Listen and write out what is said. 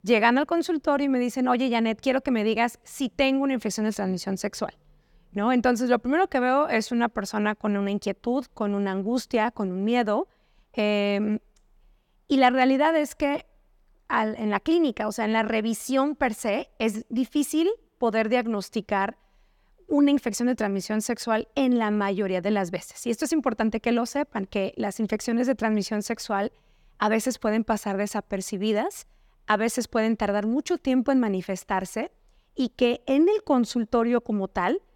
Llegan al consultorio y me dicen: Oye, Janet, quiero que me digas si tengo una infección de transmisión sexual. ¿No? Entonces lo primero que veo es una persona con una inquietud, con una angustia, con un miedo. Eh, y la realidad es que al, en la clínica, o sea, en la revisión per se, es difícil poder diagnosticar una infección de transmisión sexual en la mayoría de las veces. Y esto es importante que lo sepan, que las infecciones de transmisión sexual a veces pueden pasar desapercibidas, a veces pueden tardar mucho tiempo en manifestarse y que en el consultorio como tal,